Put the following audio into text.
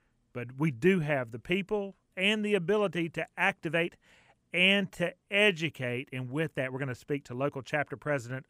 but we do have the people and the ability to activate and to educate and with that we're going to speak to local chapter president